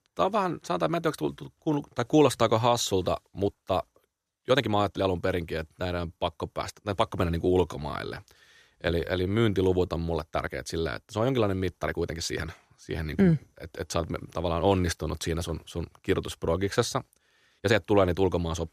Tämä on vähän, mä kuulostaako hassulta, mutta jotenkin mä ajattelin alun perinkin, että näin on pakko päästä, pakko mennä niin kuin ulkomaille. Eli, eli myyntiluvut on mulle tärkeää että Se on jonkinlainen mittari kuitenkin siihen, siihen niin mm. että et sä olet tavallaan onnistunut siinä sun, sun kirjoitusprogiksessa. Ja se, että tulee niitä ulkomaan